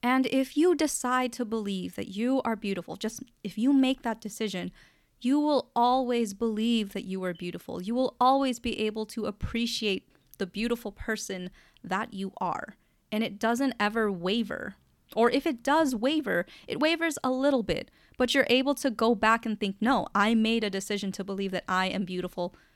And if you decide to believe that you are beautiful, just if you make that decision, you will always believe that you are beautiful. You will always be able to appreciate the beautiful person that you are. And it doesn't ever waver. Or if it does waver, it wavers a little bit, but you're able to go back and think no, I made a decision to believe that I am beautiful